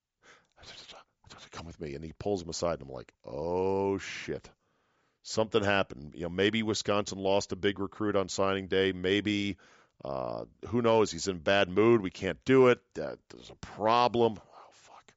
Come with me. And he pulls him aside, and I'm like, oh, shit. Something happened. You know, Maybe Wisconsin lost a big recruit on signing day. Maybe, uh, who knows? He's in bad mood. We can't do it. There's that, a problem. Oh, fuck.